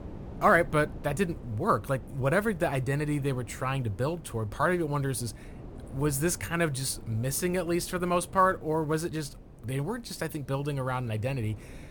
all right but that didn't work like whatever the identity they were trying to build toward part of it wonders is was this kind of just missing at least for the most part or was it just they weren't just i think building around an identity